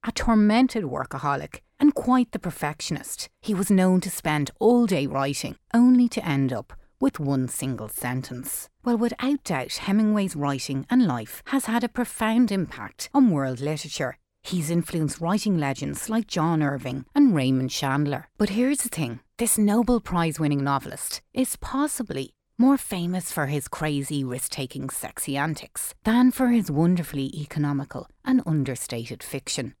a tormented workaholic, and quite the perfectionist. He was known to spend all day writing only to end up with one single sentence. Well, without doubt, Hemingway's writing and life has had a profound impact on world literature. He's influenced writing legends like John Irving and Raymond Chandler. But here's the thing this Nobel Prize winning novelist is possibly. More famous for his crazy, risk taking sexy antics than for his wonderfully economical and understated fiction.